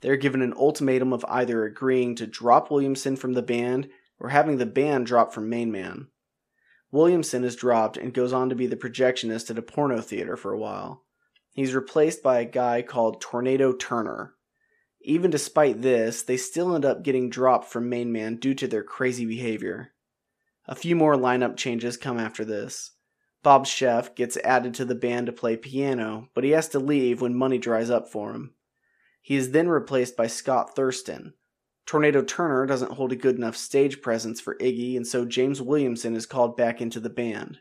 given an ultimatum of either agreeing to drop Williamson from the band or having the band drop from Mainman. Williamson is dropped and goes on to be the projectionist at a porno theater for a while. He's replaced by a guy called Tornado Turner. Even despite this, they still end up getting dropped from Mainman due to their crazy behavior. A few more lineup changes come after this. Bob Chef gets added to the band to play piano, but he has to leave when money dries up for him. He is then replaced by Scott Thurston. Tornado Turner doesn't hold a good enough stage presence for Iggy, and so James Williamson is called back into the band.